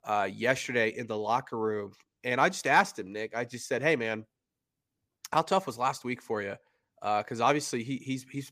yesterday in the locker room, and I just asked him, Nick. I just said, "Hey man, how tough was last week for you?" Because uh, obviously he, he's he's